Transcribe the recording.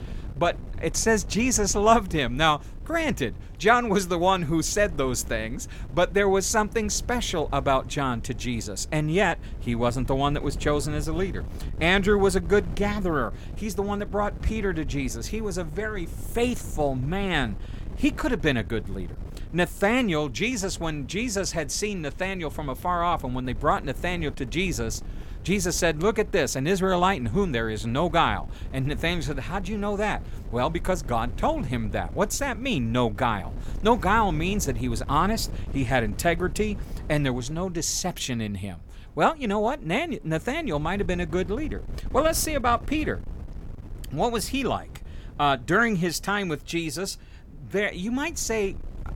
But it says Jesus loved him. Now, granted, John was the one who said those things, but there was something special about John to Jesus. And yet, he wasn't the one that was chosen as a leader. Andrew was a good gatherer, he's the one that brought Peter to Jesus. He was a very faithful man. He could have been a good leader. Nathanael, Jesus when Jesus had seen Nathanael from afar off and when they brought Nathanael to Jesus, Jesus said, "Look at this, an Israelite in whom there is no guile." And Nathanael said, "How do you know that?" Well, because God told him that. What's that mean, no guile? No guile means that he was honest, he had integrity, and there was no deception in him. Well, you know what? Nathanael might have been a good leader. Well, let's see about Peter. What was he like? Uh, during his time with Jesus, there you might say,